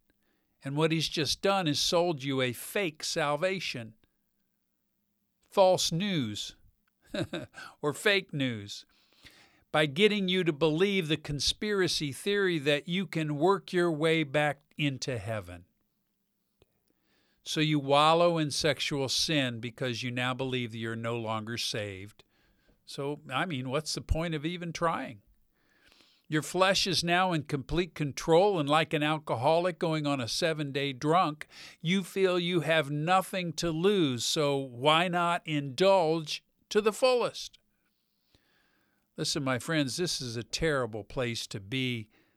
And what he's just done is sold you a fake salvation, false news, or fake news, by getting you to believe the conspiracy theory that you can work your way back into heaven. So you wallow in sexual sin because you now believe that you're no longer saved. So, I mean, what's the point of even trying? Your flesh is now in complete control and like an alcoholic going on a 7-day drunk you feel you have nothing to lose so why not indulge to the fullest Listen my friends this is a terrible place to be